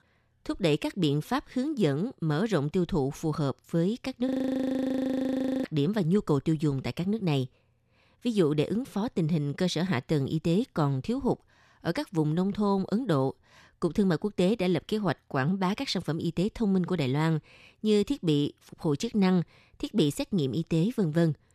thúc đẩy các biện pháp hướng dẫn mở rộng tiêu thụ phù hợp với các nước đặc điểm và nhu cầu tiêu dùng tại các nước này ví dụ để ứng phó tình hình cơ sở hạ tầng y tế còn thiếu hụt ở các vùng nông thôn ấn độ cục thương mại quốc tế đã lập kế hoạch quảng bá các sản phẩm y tế thông minh của đài loan như thiết bị phục hồi chức năng thiết bị xét nghiệm y tế v v